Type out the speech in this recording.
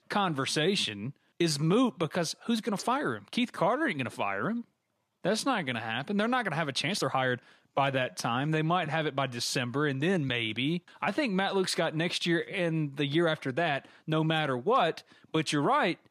conversation is moot because who's going to fire him? Keith Carter ain't going to fire him. That's not going to happen. They're not going to have a chance. They're hired by that time. They might have it by December and then maybe. I think Matt Luke's got next year and the year after that no matter what. But you're right.